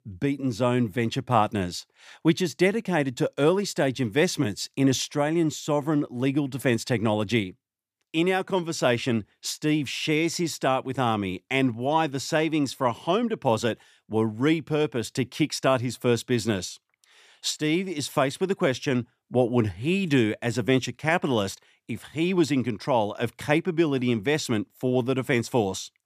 Beaton's Own Venture Partners, which is dedicated to early stage investments in Australian sovereign legal defence technology. In our conversation, Steve shares his start with Army and why the savings for a home deposit were repurposed to kickstart his first business. Steve is faced with the question what would he do as a venture capitalist if he was in control of capability investment for the Defence Force?